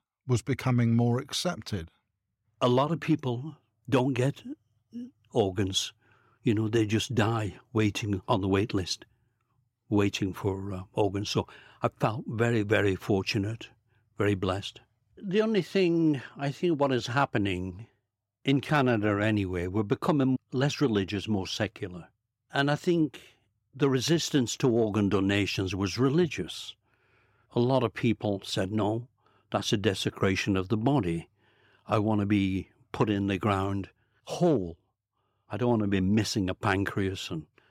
was becoming more accepted. A lot of people don't get. Organs, you know, they just die waiting on the wait list, waiting for uh, organs. So I felt very, very fortunate, very blessed. The only thing I think what is happening in Canada anyway, we're becoming less religious, more secular. And I think the resistance to organ donations was religious. A lot of people said, no, that's a desecration of the body. I want to be put in the ground whole. I don't want to be missing a pancreas and